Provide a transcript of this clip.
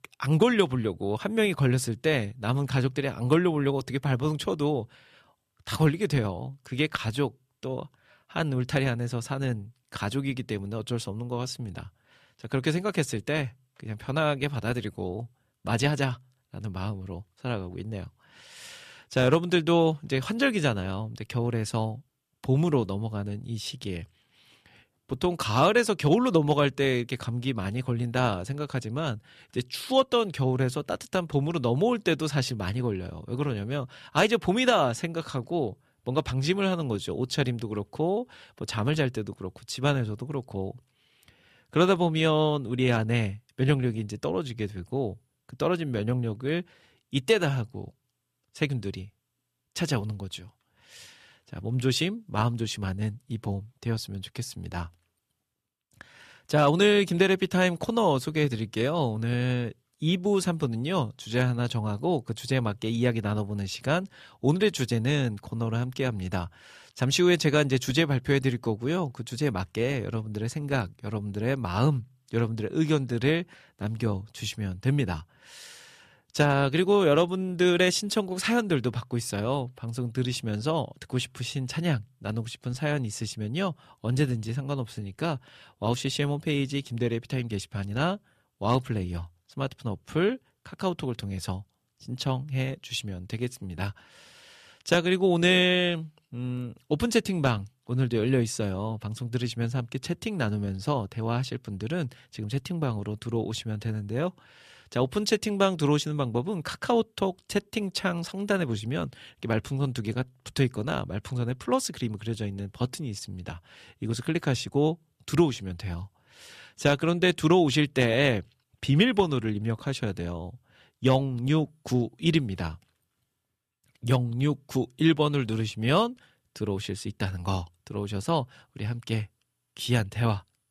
안 걸려 보려고 한 명이 걸렸을 때 남은 가족들이 안 걸려 보려고 어떻게 발버둥 쳐도 다 걸리게 돼요. 그게 가족 또한 울타리 안에서 사는 가족이기 때문에 어쩔 수 없는 것 같습니다. 자 그렇게 생각했을 때 그냥 편하게 받아들이고 맞이하자라는 마음으로 살아가고 있네요. 자 여러분들도 이제 환절기잖아요. 이제 겨울에서 봄으로 넘어가는 이 시기에. 보통 가을에서 겨울로 넘어갈 때 이렇게 감기 많이 걸린다 생각하지만 이제 추웠던 겨울에서 따뜻한 봄으로 넘어올 때도 사실 많이 걸려요. 왜 그러냐면 아 이제 봄이다 생각하고 뭔가 방심을 하는 거죠. 옷차림도 그렇고, 뭐 잠을 잘 때도 그렇고, 집안에서도 그렇고 그러다 보면 우리 안에 면역력이 이제 떨어지게 되고 그 떨어진 면역력을 이때다 하고 세균들이 찾아오는 거죠. 자몸 조심, 마음 조심하는 이봄 되었으면 좋겠습니다. 자, 오늘 김대래피타임 코너 소개해 드릴게요. 오늘 2부, 3부는요, 주제 하나 정하고 그 주제에 맞게 이야기 나눠보는 시간. 오늘의 주제는 코너를 함께 합니다. 잠시 후에 제가 이제 주제 발표해 드릴 거고요. 그 주제에 맞게 여러분들의 생각, 여러분들의 마음, 여러분들의 의견들을 남겨주시면 됩니다. 자 그리고 여러분들의 신청곡 사연들도 받고 있어요 방송 들으시면서 듣고 싶으신 찬양 나누고 싶은 사연 있으시면요 언제든지 상관없으니까 와우 씨 c m 홈페이지 김대래 피타임 게시판이나 와우 플레이어 스마트폰 어플 카카오톡을 통해서 신청해 주시면 되겠습니다 자 그리고 오늘 음, 오픈 채팅방 오늘도 열려 있어요 방송 들으시면서 함께 채팅 나누면서 대화하실 분들은 지금 채팅방으로 들어오시면 되는데요 자 오픈 채팅방 들어오시는 방법은 카카오톡 채팅창 상단에 보시면 이렇게 말풍선 두개가 붙어있거나 말풍선에 플러스 그림이 그려져 있는 버튼이 있습니다. 이곳을 클릭하시고 들어오시면 돼요. 자 그런데 들어오실 때 비밀번호를 입력하셔야 돼요. 0691입니다. 0691 번을 누르시면 들어오실 수 있다는 거 들어오셔서 우리 함께 귀한 대화